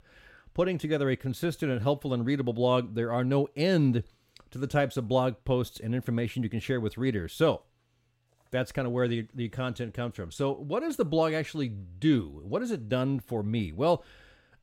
putting together a consistent and helpful and readable blog, there are no end to the types of blog posts and information you can share with readers. So that's kind of where the, the content comes from. So, what does the blog actually do? What has it done for me? Well,